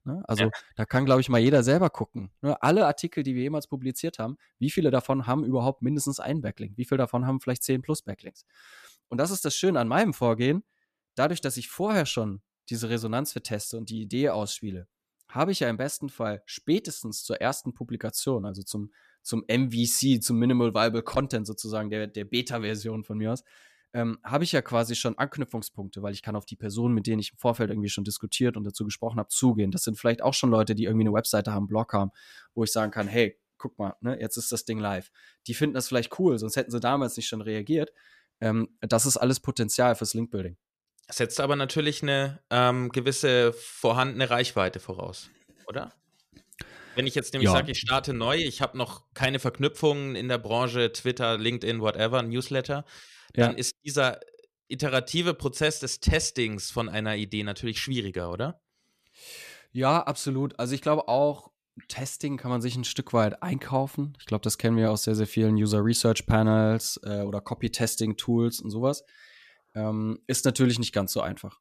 Ne? Also ja. da kann, glaube ich mal, jeder selber gucken. Ne? Alle Artikel, die wir jemals publiziert haben, wie viele davon haben überhaupt mindestens einen Backlink? Wie viele davon haben vielleicht zehn Plus Backlinks? Und das ist das Schöne an meinem Vorgehen, dadurch, dass ich vorher schon diese Resonanz für teste und die Idee ausspiele, habe ich ja im besten Fall spätestens zur ersten Publikation, also zum zum MVC, zum Minimal Viable Content sozusagen der, der Beta-Version von mir aus. Ähm, habe ich ja quasi schon Anknüpfungspunkte, weil ich kann auf die Personen, mit denen ich im Vorfeld irgendwie schon diskutiert und dazu gesprochen habe, zugehen. Das sind vielleicht auch schon Leute, die irgendwie eine Webseite haben, einen Blog haben, wo ich sagen kann, hey, guck mal, ne, jetzt ist das Ding live. Die finden das vielleicht cool, sonst hätten sie damals nicht schon reagiert. Ähm, das ist alles Potenzial fürs Linkbuilding. Das setzt aber natürlich eine ähm, gewisse vorhandene Reichweite voraus, oder? Wenn ich jetzt nämlich ja. sage, ich starte neu, ich habe noch keine Verknüpfungen in der Branche, Twitter, LinkedIn, whatever, Newsletter, ja. dann ist dieser iterative Prozess des Testings von einer Idee natürlich schwieriger, oder? Ja, absolut. Also ich glaube auch Testing kann man sich ein Stück weit einkaufen. Ich glaube, das kennen wir aus sehr, sehr vielen User Research Panels äh, oder Copy Testing Tools und sowas. Ähm, ist natürlich nicht ganz so einfach,